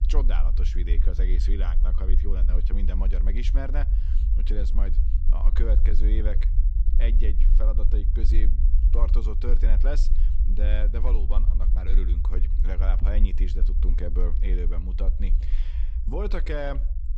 csodálatos vidék az egész világnak, amit jó lenne, hogyha minden magyar megismerne. Úgyhogy ez majd a következő évek egy-egy feladatai közé tartozó történet lesz, de de valóban annak már örülünk, hogy legalább ha ennyit is de tudtunk ebből élőben mutatni. Voltak-e